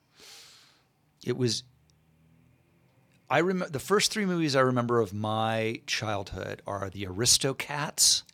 It was. I remember the first three movies I remember of my childhood are the Aristocats.